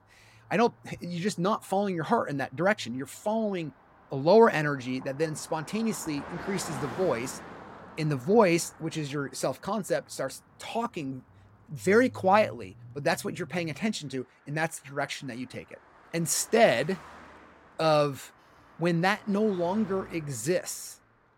I do you're just not following your heart in that direction. You're following a lower energy that then spontaneously increases the voice. And the voice, which is your self-concept, starts talking very quietly, but that's what you're paying attention to, and that's the direction that you take it. Instead of when that no longer exists,